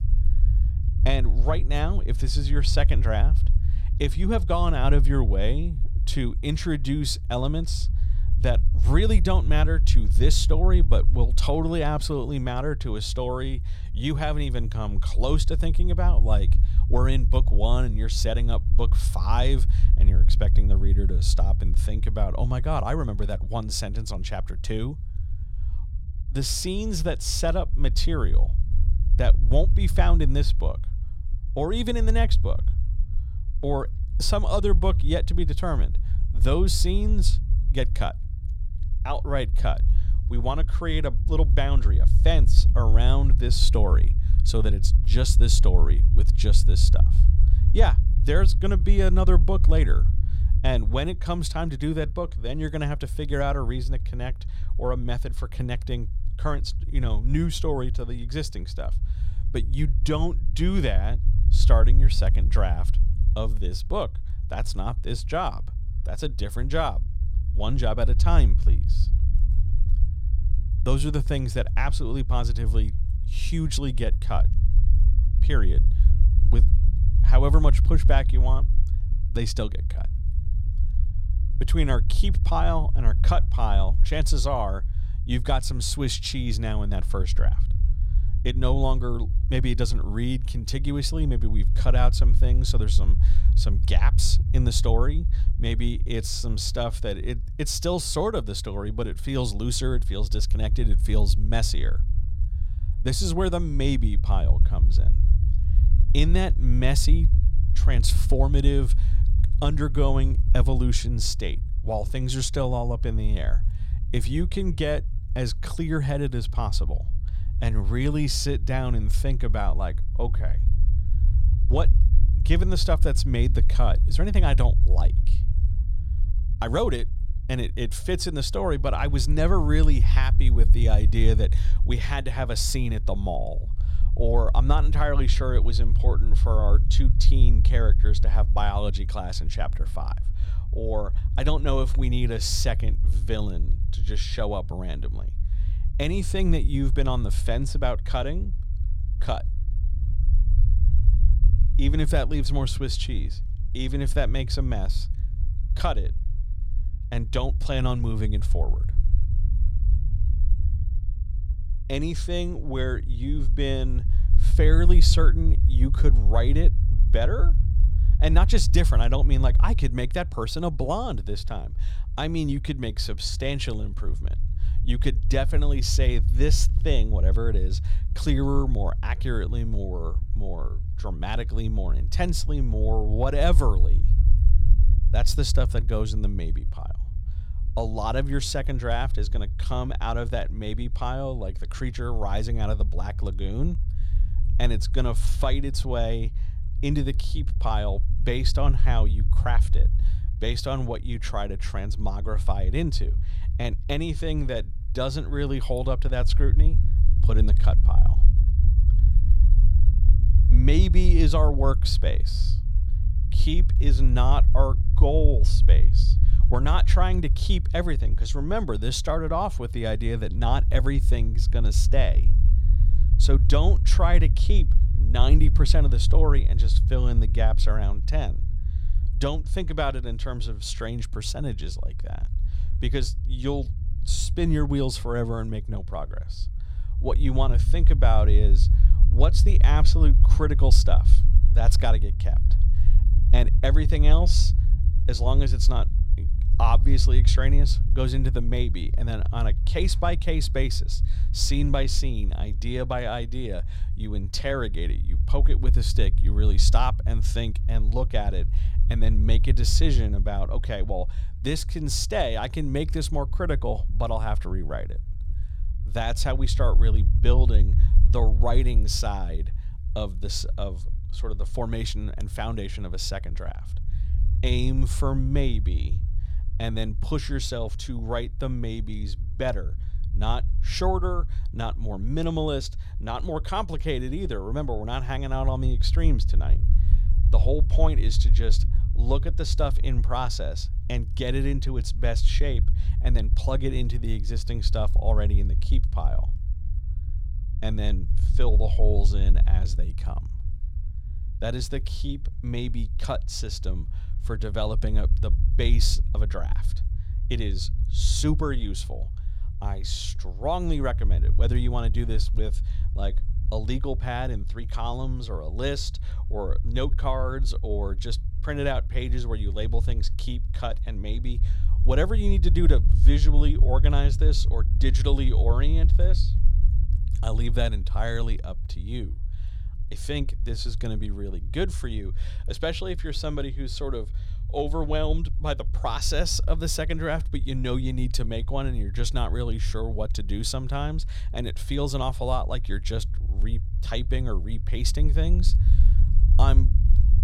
and right now if this is your second draft if you have gone out of your way to introduce elements that really don't matter to this story, but will totally, absolutely matter to a story you haven't even come close to thinking about. Like we're in book one and you're setting up book five and you're expecting the reader to stop and think about, oh my God, I remember that one sentence on chapter two. The scenes that set up material that won't be found in this book or even in the next book or some other book yet to be determined, those scenes get cut. Outright cut. We want to create a little boundary, a fence around this story so that it's just this story with just this stuff. Yeah, there's going to be another book later. And when it comes time to do that book, then you're going to have to figure out a reason to connect or a method for connecting current, you know, new story to the existing stuff. But you don't do that starting your second draft of this book. That's not this job, that's a different job. One job at a time, please. Those are the things that absolutely positively, hugely get cut. Period. With however much pushback you want, they still get cut. Between our keep pile and our cut pile, chances are you've got some Swiss cheese now in that first draft. It no longer, maybe it doesn't read contiguously. Maybe we've cut out some things. So there's some, some gaps in the story. Maybe it's some stuff that it, it's still sort of the story, but it feels looser. It feels disconnected. It feels messier. This is where the maybe pile comes in. In that messy, transformative, undergoing evolution state, while things are still all up in the air, if you can get as clear headed as possible, and really sit down and think about, like, okay, what, given the stuff that's made the cut, is there anything I don't like? I wrote it and it, it fits in the story, but I was never really happy with the idea that we had to have a scene at the mall. Or I'm not entirely sure it was important for our two teen characters to have biology class in Chapter Five. Or I don't know if we need a second villain to just show up randomly. Anything that you've been on the fence about cutting, cut. Even if that leaves more Swiss cheese, even if that makes a mess, cut it and don't plan on moving it forward. Anything where you've been fairly certain you could write it better, and not just different, I don't mean like I could make that person a blonde this time, I mean you could make substantial improvement you could definitely say this thing whatever it is clearer more accurately more more dramatically more intensely more whateverly that's the stuff that goes in the maybe pile a lot of your second draft is going to come out of that maybe pile like the creature rising out of the black lagoon and it's going to fight its way into the keep pile based on how you craft it Based on what you try to transmogrify it into. And anything that doesn't really hold up to that scrutiny, put in the cut pile. Maybe is our workspace. Keep is not our goal space. We're not trying to keep everything. Because remember, this started off with the idea that not everything's gonna stay. So don't try to keep 90% of the story and just fill in the gaps around 10. Don't think about it in terms of strange percentages like that because you'll spin your wheels forever and make no progress. What you want to think about is what's the absolute critical stuff that's got to get kept? And everything else, as long as it's not obviously extraneous, goes into the maybe. And then on a case by case basis, scene by scene, idea by idea, you interrogate it, you poke it with a stick, you really stop and think and look at it and then make a decision about okay well this can stay i can make this more critical but i'll have to rewrite it that's how we start really building the writing side of this of sort of the formation and foundation of a second draft aim for maybe and then push yourself to write the maybe's better not shorter not more minimalist not more complicated either remember we're not hanging out on the extremes tonight the whole point is to just Look at the stuff in process and get it into its best shape, and then plug it into the existing stuff already in the keep pile and then fill the holes in as they come. That is the keep maybe cut system for developing a, the base of a draft. It is super useful. I strongly recommend it. Whether you want to do this with like a legal pad in three columns, or a list, or note cards, or just Printed out pages where you label things, keep, cut, and maybe whatever you need to do to visually organize this or digitally orient this. I leave that entirely up to you. I think this is going to be really good for you, especially if you're somebody who's sort of overwhelmed by the process of the second draft, but you know you need to make one and you're just not really sure what to do sometimes. And it feels an awful lot like you're just retyping or repasting things. I'm